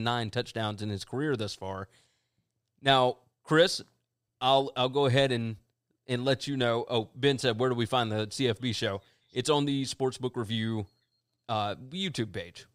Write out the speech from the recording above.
nine touchdowns in his career thus far. Now, Chris, I'll I'll go ahead and and let you know. Oh, Ben said, where do we find the CFB show? It's on the Sportsbook Review uh YouTube page.